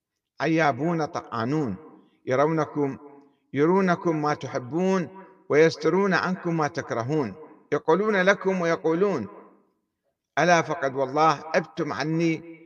ايابون طعانون. يرونكم يرونكم ما تحبون ويسترون عنكم ما تكرهون يقولون لكم ويقولون ألا فقد والله أبتم عني